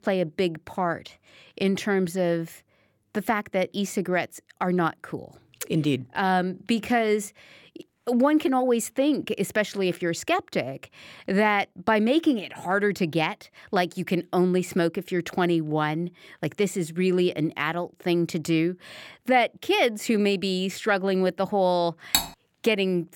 play a big part in terms of the fact that e-cigarettes are not cool. Indeed. Um, because. One can always think, especially if you're a skeptic, that by making it harder to get, like you can only smoke if you're 21, like this is really an adult thing to do, that kids who may be struggling with the whole getting